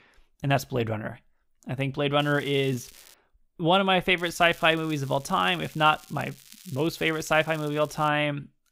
And that's Blade Runner. I think Blade Runner is one of my favorite sci fi movies of all time, if not my most favorite sci fi movie of all time.